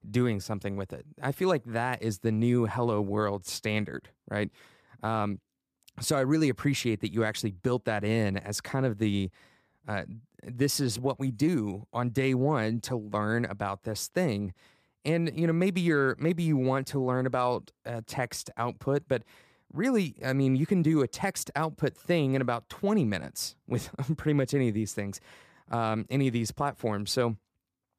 doing something with it I feel like that is the new hello world standard right um, so I really appreciate that you actually built that in as kind of the uh, this is what we do on day one to learn about this thing. And you know maybe you're maybe you want to learn about uh, text output, but really, I mean, you can do a text output thing in about twenty minutes with pretty much any of these things, um, any of these platforms. So